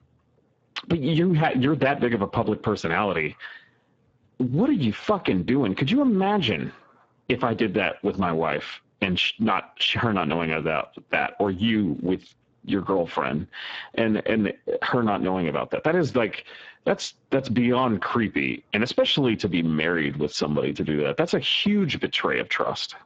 but you you're that big of a public personality. What are you fucking doing? Could you imagine? If I did that with my wife and she not she, her, not knowing about that, or you with your girlfriend, and and her not knowing about that, that is like that's that's beyond creepy, and especially to be married with somebody to do that, that's a huge betrayal of trust.